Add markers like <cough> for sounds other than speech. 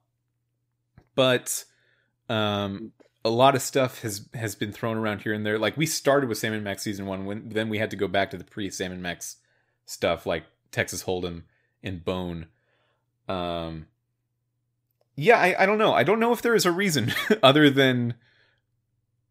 but um, a lot of stuff has, has been thrown around here and there. Like we started with Salmon Max season one, when then we had to go back to the pre-Salmon Max stuff, like Texas Hold'em and Bone. Um, yeah, I, I don't know. I don't know if there is a reason <laughs> other than